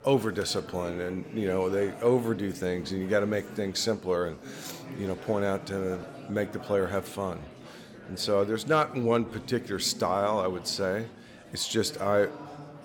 over disciplined and you know they overdo things and you got to make things simpler and you know point out to make the player have fun and so there's not one particular style i would say it's just i